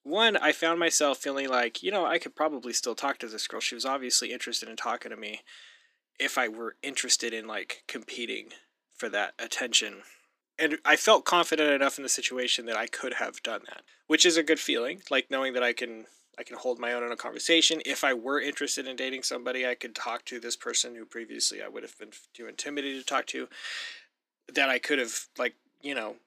one, I found myself feeling like, you know, I could probably still talk to this girl. She was obviously interested in talking to me if I were interested in like competing for that attention. And I felt confident enough in the situation that I could have done that, which is a good feeling, like knowing that I can i can hold my own in a conversation if i were interested in dating somebody i could talk to this person who previously i would have been too intimidated to talk to that i could have like you know